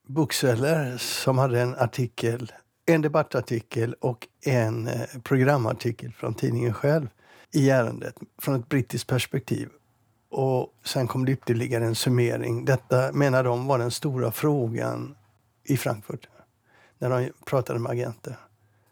bokceller som hade en artikel, en debattartikel och en programartikel från tidningen själv i ärendet från ett brittiskt perspektiv. Och Sen kom ytterligare en summering. Detta, menar de, var den stora frågan i Frankfurt, när de pratade med agenter.